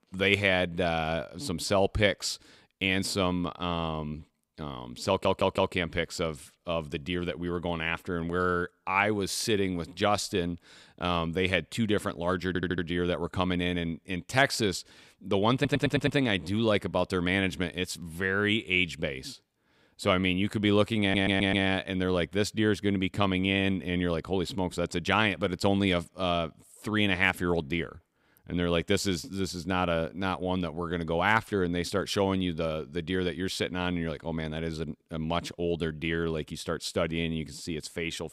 they had uh some cell picks and some um cell um, cam pics of, of the deer that we were going after and where I was sitting with Justin. Um, they had two different larger deer that were coming in and in Texas. The one thing I do like about their management, it's very age-based. So, I mean, you could be looking at, and they're like, this deer is going to be coming in. And you're like, Holy smokes, that's a giant, but it's only a three and a half year old deer. And they're like, this is this is not a not one that we're gonna go after. And they start showing you the, the deer that you're sitting on and you're like, oh man, that is an, a much older deer. Like you start studying, you can see its facial